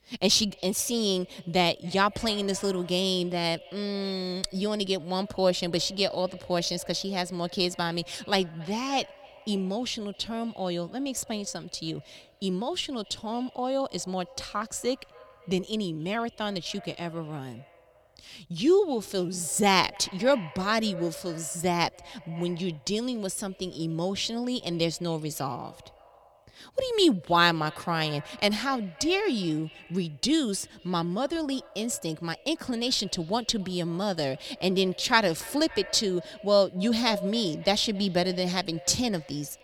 and she and seeing that y'all playing this little game that mm, you only get one portion, but she get all the portions because she has more kids by me. Like that emotional turmoil. Let me explain something to you. Emotional turmoil is more toxic than any marathon that you could ever run. You will feel zapped. your body will feel zapped when you're dealing with something emotionally and there's no resolved. What do you mean? why am I crying? And how dare you reduce my motherly instinct, my inclination to want to be a mother and then try to flip it to, well, you have me, That should be better than having 10 of these